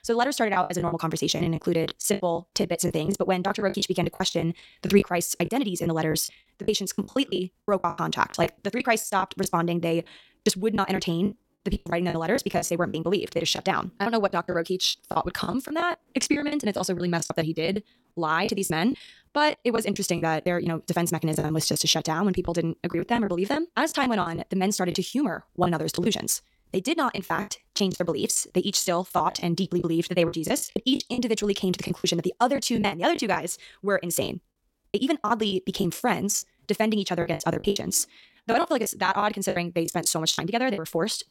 So the letters started out as a normal conversation and included simple tidbits and things, but when Dr. Rokich began to question the three Christ's identities in the letters, the patients completely broke off contact. Like the three Christ stopped responding. They just would not entertain the people writing them the letters because they weren't being believed. They just shut down. I don't know what Dr. Rokic thought would come from that experiment. And it's also really messed up that he did lie to these men. But it was interesting that their, you know, defense mechanism was just to shut down when people didn't agree with them or believe them. As time went on, the men started to humor one another's delusions. They did not in fact change their beliefs. They each still thought and deeply believed that they were Jesus, but each individually came to the conclusion that the other two men, the other two guys, were insane. They even oddly became friends, defending each other against other patients though i don't feel like it's that odd considering they spent so much time together they were forced